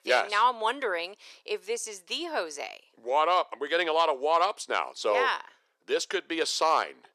thing, yes. now I'm wondering if this is the Jose. What up? We're getting a lot of what ups now. So yeah. this could be a sign,